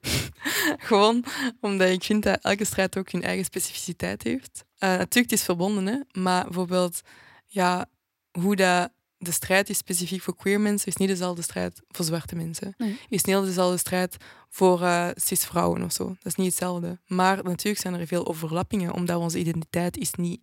Gewoon omdat ik vind dat elke strijd ook hun eigen specificiteit heeft. Uh, natuurlijk, het is verbonden, hè? maar bijvoorbeeld ja, hoe dat de strijd is specifiek voor queer mensen, is niet dezelfde strijd voor zwarte mensen. Nee. Is niet dezelfde strijd voor uh, cisvrouwen of zo. Dat is niet hetzelfde. Maar natuurlijk zijn er veel overlappingen, omdat onze identiteit is niet